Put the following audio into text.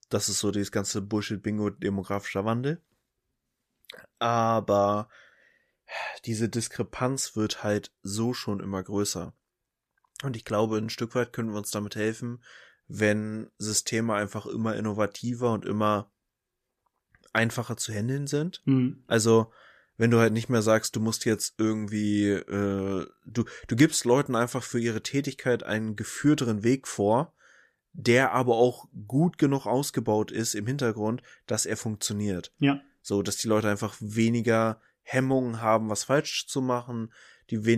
Das ist so dieses ganze Bullshit-Bingo demografischer Wandel. Aber diese Diskrepanz wird halt so schon immer größer. Und ich glaube, ein Stück weit können wir uns damit helfen, wenn Systeme einfach immer innovativer und immer einfacher zu handeln sind. Mhm. Also, wenn du halt nicht mehr sagst, du musst jetzt irgendwie. Äh, du, du gibst Leuten einfach für ihre Tätigkeit einen geführteren Weg vor. Der aber auch gut genug ausgebaut ist im Hintergrund, dass er funktioniert. Ja. So, dass die Leute einfach weniger Hemmungen haben, was falsch zu machen, die